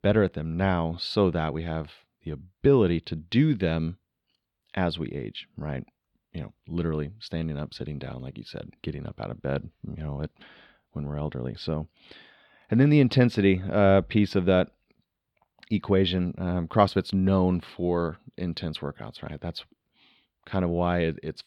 better at them now so that we have the ability to do them as we age, right? You know, literally standing up, sitting down, like you said, getting up out of bed, you know, it, when we're elderly. So, and then the intensity uh, piece of that equation um, CrossFit's known for intense workouts, right? That's kind of why it's